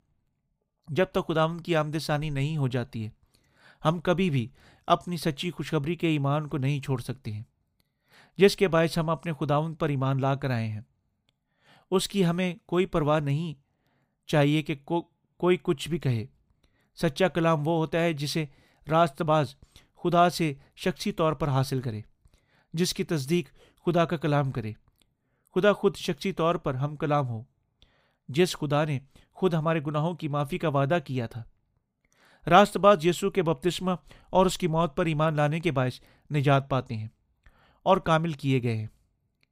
جب تک خداون کی آمد ثانی نہیں ہو جاتی ہے ہم کبھی بھی اپنی سچی خوشخبری کے ایمان کو نہیں چھوڑ سکتے ہیں جس کے باعث ہم اپنے خداون پر ایمان لا کر آئے ہیں اس کی ہمیں کوئی پرواہ نہیں چاہیے کہ کو, کوئی کچھ بھی کہے سچا کلام وہ ہوتا ہے جسے راست باز خدا سے شخصی طور پر حاصل کرے جس کی تصدیق خدا کا کلام کرے خدا خود شخصی طور پر ہم کلام ہو جس خدا نے خود ہمارے گناہوں کی معافی کا وعدہ کیا تھا راست باز یسو کے بپتسم اور اس کی موت پر ایمان لانے کے باعث نجات پاتے ہیں اور کامل کیے گئے ہیں